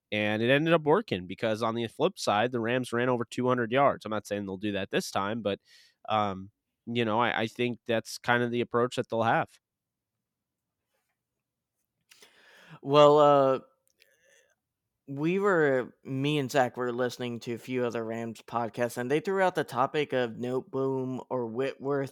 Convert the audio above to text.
and it ended up working because on the flip side, the Rams ran over 200 yards. I'm not saying they'll do that this time, but, um, you know, I, I think that's kind of the approach that they'll have. Well, uh, we were, me and Zach were listening to a few other Rams podcasts, and they threw out the topic of Noteboom or